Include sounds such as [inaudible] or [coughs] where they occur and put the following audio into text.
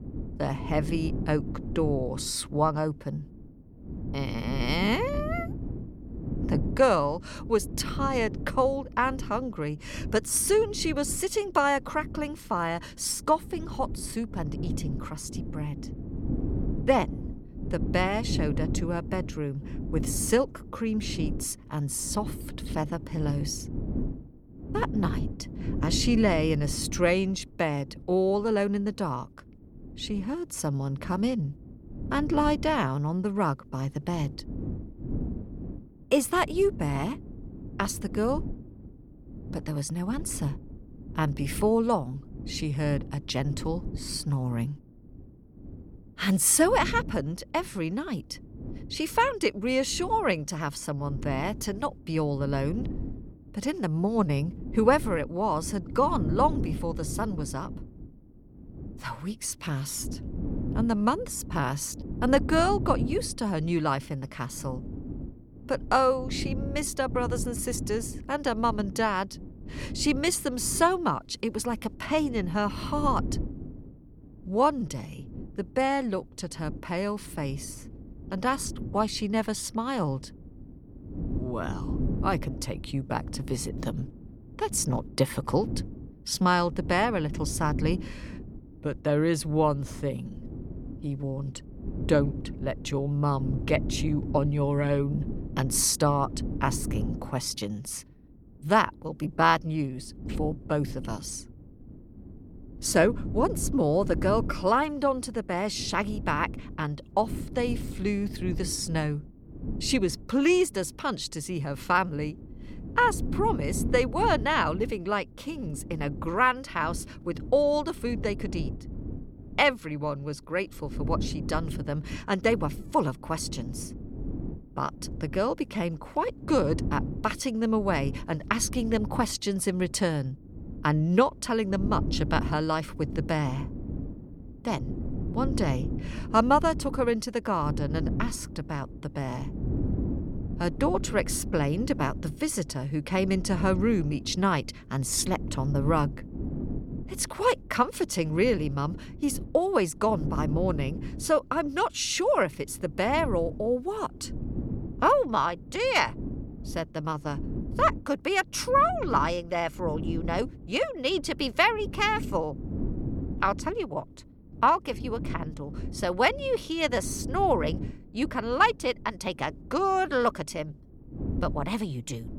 The heavy oak door swung open. [coughs] The girl was tired, cold, and hungry, but soon she was sitting by a crackling fire, scoffing hot soup and eating crusty bread. Then the bear showed her to her bedroom with silk cream sheets and soft feather pillows. That night, as she lay in a strange bed, all alone in the dark, she heard someone come in and lie down on the rug by the bed. Is that you, Bear? asked the girl. But there was no answer, and before long she heard a gentle snoring. And so it happened every night. She found it reassuring to have someone there to not be all alone, but in the morning, whoever it was had gone long before the sun was up. The weeks passed, and the months passed, and the girl got used to her new life in the castle. But oh, she missed her brothers and sisters and her mum and dad. She missed them so much it was like a pain in her heart. One day the bear looked at her pale face and asked why she never smiled. Well, I can take you back to visit them. That's not difficult, smiled the bear a little sadly. But there is one thing, he warned. Don't let your mum get you on your own. And start asking questions. That will be bad news for both of us. So once more the girl climbed onto the bear's shaggy back and off they flew through the snow. She was pleased as punch to see her family. As promised, they were now living like kings in a grand house with all the food they could eat. Everyone was grateful for what she'd done for them, and they were full of questions. But the girl became quite good at batting them away and asking them questions in return, and not telling them much about her life with the bear. Then, one day, her mother took her into the garden and asked about the bear. Her daughter explained about the visitor who came into her room each night and slept on the rug. It's quite comforting, really, Mum. He's always gone by morning, so I'm not sure if it's the bear or, or what. Oh, my dear, said the mother, that could be a troll lying there for all you know. You need to be very careful. I'll tell you what. I'll give you a candle so when you hear the snoring, you can light it and take a good look at him. But whatever you do,